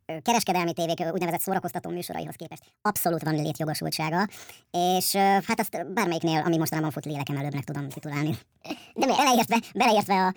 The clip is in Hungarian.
kereskedelmi tévék úgynevezett szórakoztató műsoraihoz képest abszolút van létjogosultsága, és hát azt bármelyiknél, ami mostanában fut lélekem előbbnek tudom titulálni. De miért? Beleértve, beleértve a...